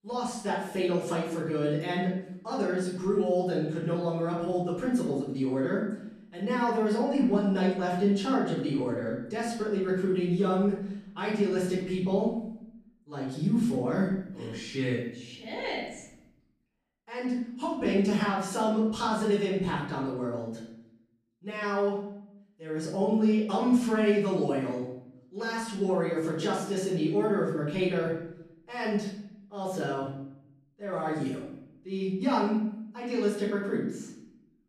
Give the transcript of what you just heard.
lost that fatal fight for good. And others grew old and could no longer uphold the principles of the Order. And now there is only one knight left in charge of the Order, desperately recruiting young, idealistic people like you four. Oh, shit. shit. And hoping to have some positive impact on the world. Now, there is only Umfrey the Loyal, last warrior for justice in the Order of Mercator, and also there are you. The young, idealistic recruits.